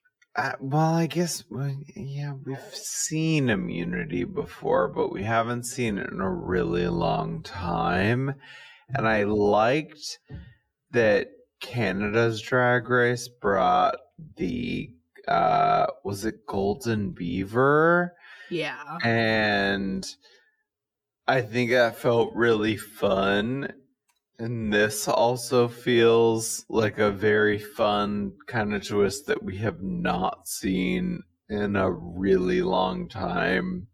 well i guess yeah we've seen immunity before but we haven't seen it in a really long time and i liked that canada's drag race brought the uh was it golden beaver yeah and I think that felt really fun. And this also feels like a very fun kind of twist that we have not seen in a really long time.